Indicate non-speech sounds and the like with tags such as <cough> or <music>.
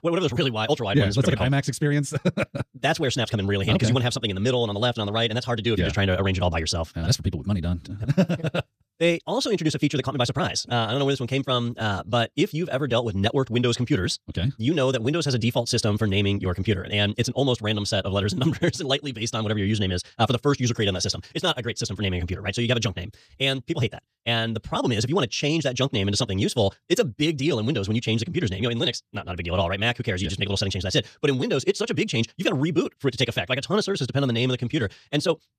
Uh, whatever those really wide, ultra wide yeah, ones. That's like an IMAX experience. <laughs> that's where snaps come in really handy because okay. you want to have something in the middle and on the left and on the right, and that's hard to do if yeah. you're just trying to arrange it all by yourself. Yeah, uh, that's for people with money, Don. Yeah. <laughs> They also introduce a feature that caught me by surprise. Uh, I don't know where this one came from, uh, but if you've ever dealt with networked Windows computers, okay, you know that Windows has a default system for naming your computer, and it's an almost random set of letters and numbers, <laughs> and lightly based on whatever your username is uh, for the first user created in that system. It's not a great system for naming a computer, right? So you have a junk name, and people hate that. And the problem is, if you want to change that junk name into something useful, it's a big deal in Windows when you change the computer's name. You know, in Linux, not, not a big deal at all, right? Mac, who cares? You yeah. just make a little setting change, that's it. But in Windows, it's such a big change, you've got to reboot for it to take effect. Like a ton of services depend on the name of the computer. And so